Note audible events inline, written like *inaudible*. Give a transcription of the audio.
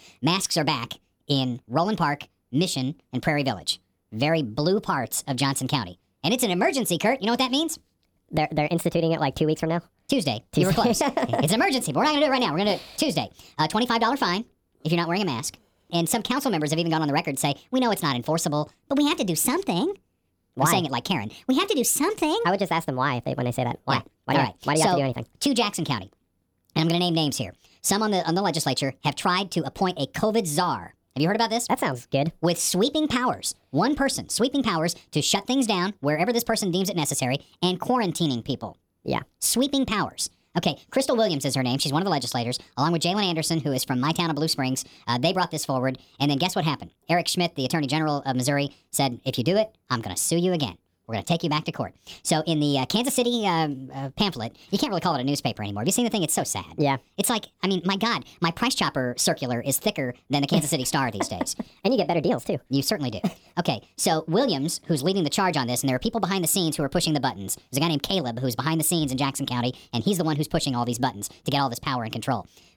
Masks are back in Roland Park, Mission, and Prairie Village. Very blue parts of Johnson County. And it's an emergency, Kurt. You know what that means? They're they're instituting it like two weeks from now? Tuesday. Tuesday. You were close. *laughs* it's an emergency, but we're not going to do it right now. We're going to do it Tuesday. A $25 fine. If you're not wearing a mask, and some council members have even gone on the record and say, "We know it's not enforceable, but we have to do something." we're saying it like Karen? We have to do something. I would just ask them why if they when they say that why why yeah. do why do you, right. why do you so, have to do anything to Jackson County? And I'm going to name names here. Some on the on the legislature have tried to appoint a COVID czar. Have you heard about this? That sounds good. With sweeping powers. One person sweeping powers to shut things down wherever this person deems it necessary and quarantining people. Yeah. Sweeping powers. Okay. Crystal Williams is her name. She's one of the legislators, along with Jalen Anderson, who is from my town of Blue Springs. Uh, they brought this forward. And then guess what happened? Eric Schmidt, the attorney general of Missouri, said, if you do it, I'm going to sue you again. We're going to take you back to court. So, in the uh, Kansas City um, uh, pamphlet, you can't really call it a newspaper anymore. Have you seen the thing? It's so sad. Yeah. It's like, I mean, my God, my price chopper circular is thicker than the Kansas City Star *laughs* these days. And you get better deals too. You certainly do. *laughs* Okay. So Williams, who's leading the charge on this, and there are people behind the scenes who are pushing the buttons. There's a guy named Caleb who's behind the scenes in Jackson County, and he's the one who's pushing all these buttons to get all this power and control.